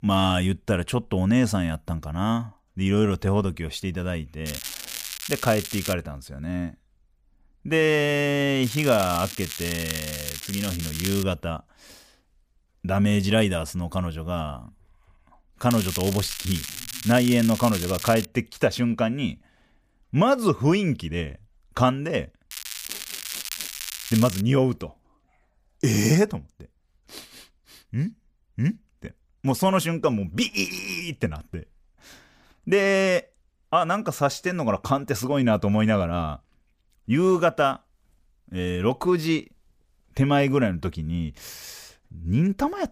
まあ言ったらちょっとお姉さんやったんかなでいろいろ手ほどきをしていただいてで帰っていかれたんですよね。で、日が明けて、次の日の夕方、ダメージライダースの彼女が、彼女とおぼしき、内縁の彼女が帰ってきた瞬間に、まず雰囲気で、噛んで、で、まず匂うと。えぇ、ー、と思って。んんって。もうその瞬間、ビーってなって。で、あ、なんか刺してんのかな噛んですごいなと思いながら、夕方、えー、6時手前ぐらいの時に忍たまや